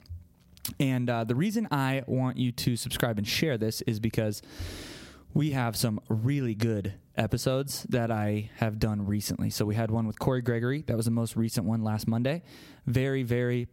And uh, the reason I want you to subscribe and share this is because we have some really good episodes that I have done recently. So we had one with Corey Gregory. That was the most recent one last Monday. Very, very